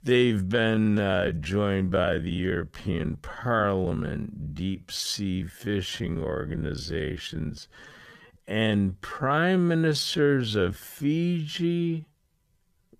They've been uh, joined by the European Parliament. Deep sea fishing organizations and prime ministers of Fiji,